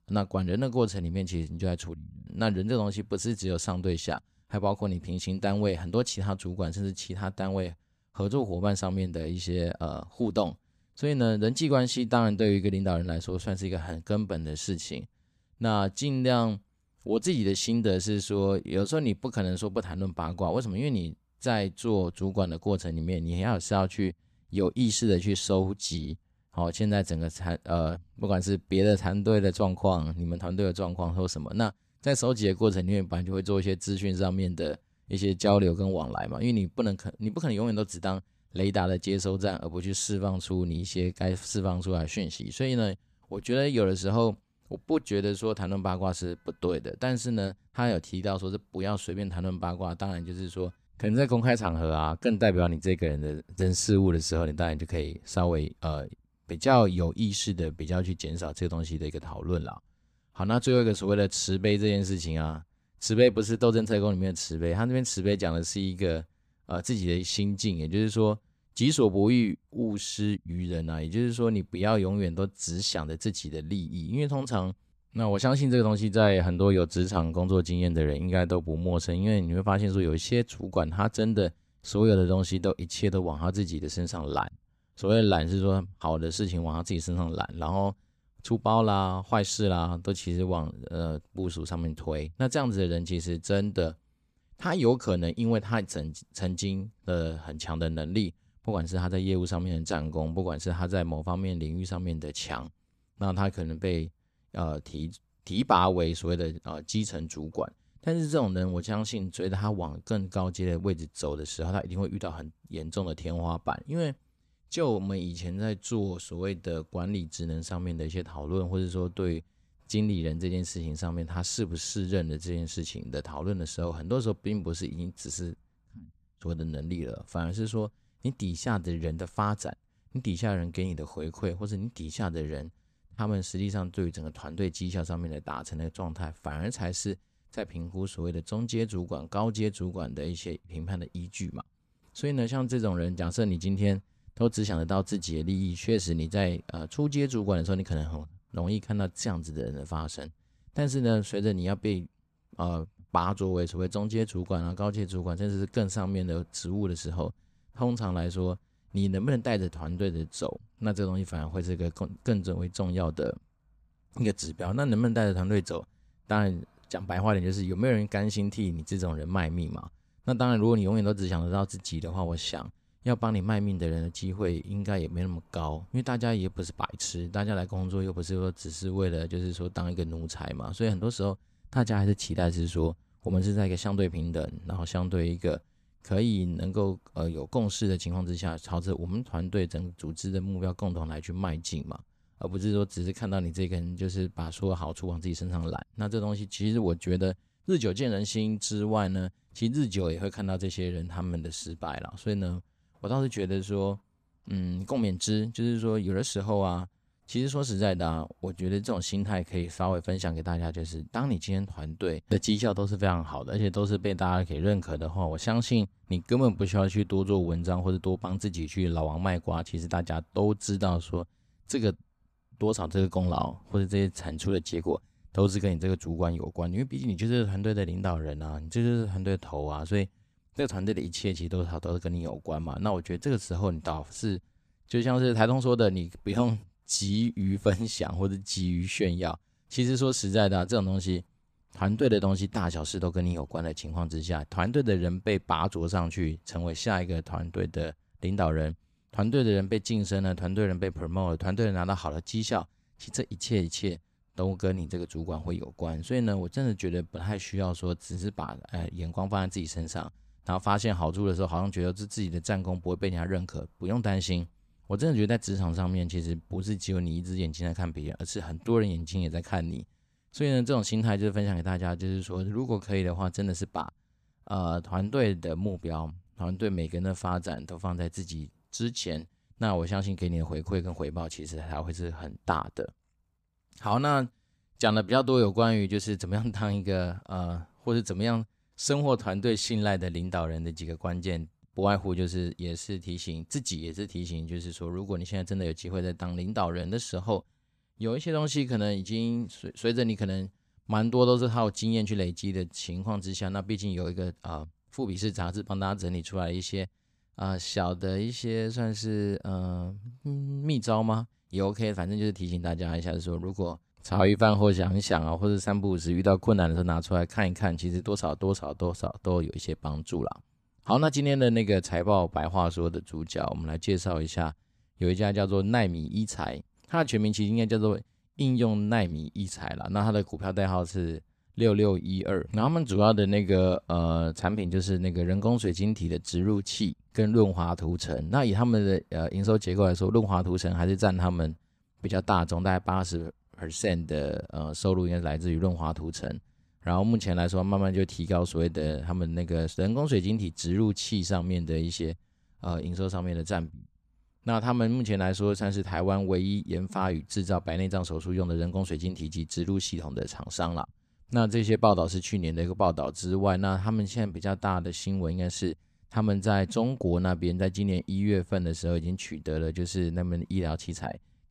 那管人的过程里面，其实你就在处理人。那人这东西不是只有上对下，还包括你平行单位、很多其他主管甚至其他单位合作伙伴上面的一些呃互动。所以呢，人际关系当然对于一个领导人来说算是一个很根本的事情。那尽量我自己的心得是说，有时候你不可能说不谈论八卦，为什么？因为你在做主管的过程里面，你很好是要去有意识的去收集。好，现在整个团呃，不管是别的团队的状况，你们团队的状况，或什么？那在收集的过程里面，你本来就会做一些资讯上面的一些交流跟往来嘛，因为你不能可，你不可能永远都只当雷达的接收站，而不去释放出你一些该释放出来的讯息。所以呢，我觉得有的时候，我不觉得说谈论八卦是不对的，但是呢，他有提到说是不要随便谈论八卦，当然就是说，可能在公开场合啊，更代表你这个人的人事物的时候，你当然就可以稍微呃。比较有意识的，比较去减少这个东西的一个讨论啦。好，那最后一个所谓的慈悲这件事情啊，慈悲不是斗争测功里面的慈悲，他那边慈悲讲的是一个啊、呃、自己的心境，也就是说己所不欲，勿施于人啊，也就是说你不要永远都只想着自己的利益，因为通常那我相信这个东西在很多有职场工作经验的人应该都不陌生，因为你会发现说有一些主管他真的所有的东西都一切都往他自己的身上揽。所谓懒是说好的事情往他自己身上揽，然后出包啦、坏事啦，都其实往呃部署上面推。那这样子的人其实真的，他有可能因为他曾曾经的很强的能力，不管是他在业务上面的战功，不管是他在某方面领域上面的强，那他可能被呃提提拔为所谓的呃基层主管。但是这种人，我相信随着他往更高阶的位置走的时候，他一定会遇到很严重的天花板，因为。就我们以前在做所谓的管理职能上面的一些讨论，或者说对经理人这件事情上面他是不是认的这件事情的讨论的时候，很多时候并不是已经只是所谓的能力了，反而是说你底下的人的发展，你底下人给你的回馈，或者你底下的人他们实际上对于整个团队绩效上面的达成的状态，反而才是在评估所谓的中阶主管、高阶主管的一些评判的依据嘛。所以呢，像这种人，假设你今天。都只想得到自己的利益，确实，你在呃初阶主管的时候，你可能很容易看到这样子的人的发生。但是呢，随着你要被呃拔擢为所谓中阶主管啊、高阶主管，甚至是更上面的职务的时候，通常来说，你能不能带着团队的走，那这个东西反而会是一个更更为重要的一个指标。那能不能带着团队走，当然讲白话点就是有没有人甘心替你这种人卖命嘛？那当然，如果你永远都只想得到自己的话，我想。要帮你卖命的人的机会应该也没那么高，因为大家也不是白痴，大家来工作又不是说只是为了就是说当一个奴才嘛，所以很多时候大家还是期待是说我们是在一个相对平等，然后相对一个可以能够呃有共识的情况之下，朝着我们团队整个组织的目标共同来去迈进嘛，而不是说只是看到你这个人就是把所有好处往自己身上揽。那这东西其实我觉得日久见人心之外呢，其实日久也会看到这些人他们的失败了，所以呢。我倒是觉得说，嗯，共勉之，就是说，有的时候啊，其实说实在的啊，我觉得这种心态可以稍微分享给大家，就是当你今天团队的绩效都是非常好的，而且都是被大家可以认可的话，我相信你根本不需要去多做文章，或者多帮自己去老王卖瓜。其实大家都知道说，这个多少这个功劳或者这些产出的结果，都是跟你这个主管有关，因为毕竟你就是团队的领导人啊，你就是团队的头啊，所以。这个团队的一切其实都他都是跟你有关嘛。那我觉得这个时候你倒是，就像是台东说的，你不用急于分享或者急于炫耀。其实说实在的、啊，这种东西，团队的东西，大小事都跟你有关的情况之下，团队的人被拔擢上去成为下一个团队的领导人，团队的人被晋升了，团队人被 promote，团队人拿到好的绩效，其实这一切一切都跟你这个主管会有关。所以呢，我真的觉得不太需要说，只是把呃眼光放在自己身上。然后发现好处的时候，好像觉得是自己的战功不会被人家认可，不用担心。我真的觉得在职场上面，其实不是只有你一只眼睛在看别人，而是很多人眼睛也在看你。所以呢，这种心态就是分享给大家，就是说，如果可以的话，真的是把呃团队的目标、团队每个人的发展都放在自己之前，那我相信给你的回馈跟回报其实还会是很大的。好，那讲的比较多有关于就是怎么样当一个呃，或者怎么样。生活团队信赖的领导人的几个关键，不外乎就是也是提醒自己，也是提醒，就是说，如果你现在真的有机会在当领导人的时候，有一些东西可能已经随随着你可能蛮多都是靠经验去累积的情况之下，那毕竟有一个啊副笔式杂志帮大家整理出来一些啊、呃、小的一些算是呃秘招吗？也 OK，反正就是提醒大家一下，是说如果。炒一番或想一想啊，或者三不五时遇到困难的时候拿出来看一看，其实多少多少多少都有一些帮助啦。好，那今天的那个财报白话说的主角，我们来介绍一下，有一家叫做奈米一材，它的全名其实应该叫做应用奈米一材啦。那它的股票代号是六六一二，那他们主要的那个呃产品就是那个人工水晶体的植入器跟润滑涂层。那以他们的呃营收结构来说，润滑涂层还是占他们比较大宗，大概八十。percent 的呃收入应该来自于润滑涂层，然后目前来说慢慢就提高所谓的他们那个人工水晶体植入器上面的一些呃营收上面的占比。那他们目前来说算是台湾唯一研发与制造白内障手术用的人工水晶体及植入系统的厂商了。那这些报道是去年的一个报道之外，那他们现在比较大的新闻应该是他们在中国那边在今年一月份的时候已经取得了就是那边医疗器材。